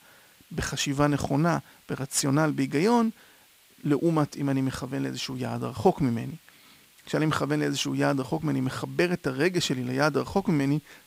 בחשיבה נכונה, ברציונל, בהיגיון, לעומת אם אני מכוון לאיזשהו יעד רחוק ממני. כשאני מכוון לאיזשהו יעד רחוק ממני, מחבר את הרגע שלי ליעד רחוק ממני,